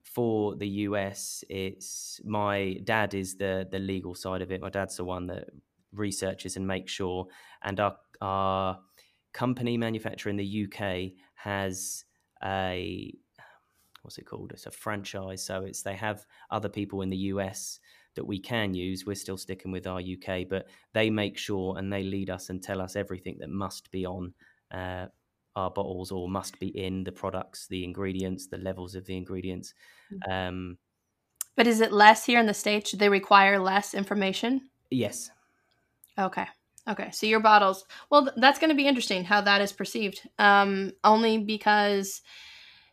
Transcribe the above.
for the US, it's my dad is the the legal side of it. My dad's the one that researches and makes sure. And our our company manufacturer in the UK has a what's it called? It's a franchise. So it's they have other people in the US that we can use. We're still sticking with our UK, but they make sure and they lead us and tell us everything that must be on. Uh, our bottles or must be in the products the ingredients the levels of the ingredients um but is it less here in the states Should they require less information yes okay okay so your bottles well th- that's going to be interesting how that is perceived um only because